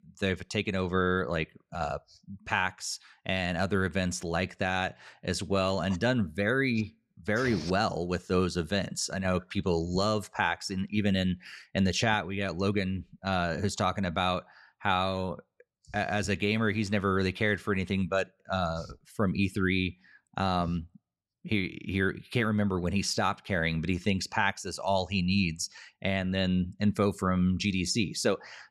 they've taken over like uh pax and other events like that as well and done very very well with those events i know people love pax and even in in the chat we got logan uh who's talking about how as a gamer he's never really cared for anything but uh from e3 um he, he can't remember when he stopped caring, but he thinks PAX is all he needs. And then info from GDC. So